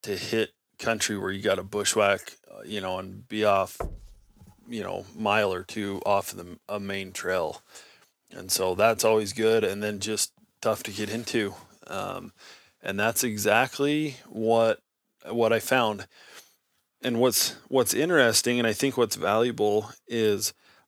to hit country where you got a bushwhack you know and be off you know, mile or two off the a main trail, and so that's always good. And then just tough to get into, Um, and that's exactly what what I found. And what's what's interesting, and I think what's valuable is